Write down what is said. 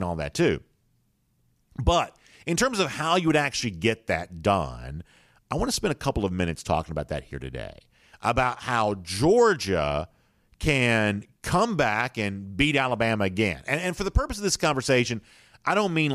all that too. But in terms of how you would actually get that done, I want to spend a couple of minutes talking about that here today about how Georgia can come back and beat Alabama again. and And for the purpose of this conversation, I don't mean